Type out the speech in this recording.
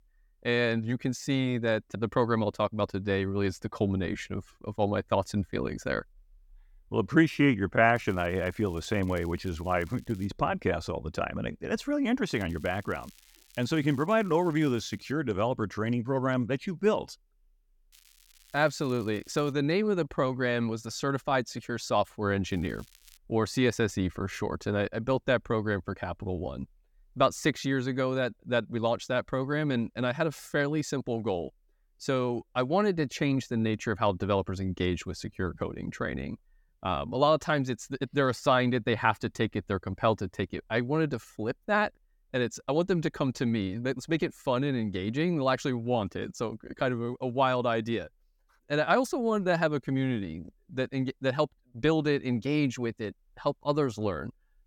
and you can see that the program i'll talk about today really is the culmination of, of all my thoughts and feelings there well, appreciate your passion. I, I feel the same way, which is why I do these podcasts all the time. And it's really interesting on your background. And so, you can provide an overview of the secure developer training program that you built. Absolutely. So, the name of the program was the Certified Secure Software Engineer, or CSSE for short. And I, I built that program for Capital One about six years ago that that we launched that program. And, and I had a fairly simple goal. So, I wanted to change the nature of how developers engage with secure coding training. Um, a lot of times, it's they're assigned it. They have to take it. They're compelled to take it. I wanted to flip that, and it's I want them to come to me. Let's make it fun and engaging. They'll actually want it. So, kind of a, a wild idea. And I also wanted to have a community that that helped build it, engage with it, help others learn.